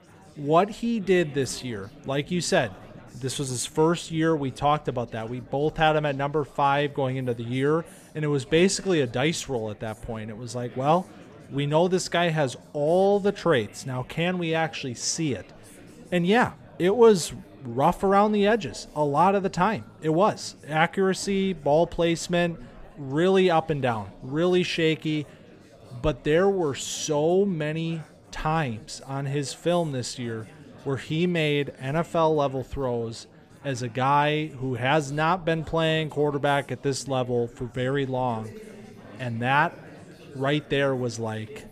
what he did this year like you said this was his first year. We talked about that. We both had him at number five going into the year. And it was basically a dice roll at that point. It was like, well, we know this guy has all the traits. Now, can we actually see it? And yeah, it was rough around the edges a lot of the time. It was accuracy, ball placement, really up and down, really shaky. But there were so many times on his film this year. Where he made NFL level throws as a guy who has not been playing quarterback at this level for very long, and that right there was like,